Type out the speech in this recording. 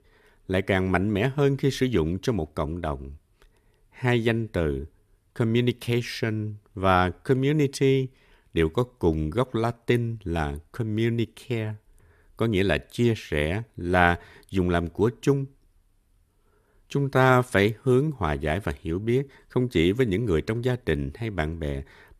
lại càng mạnh mẽ hơn khi sử dụng cho một cộng đồng. Hai danh từ Communication và Community đều có cùng gốc Latin là Communicare có nghĩa là chia sẻ là dùng làm của chung chúng ta phải hướng hòa giải và hiểu biết không chỉ với những người trong gia đình hay bạn bè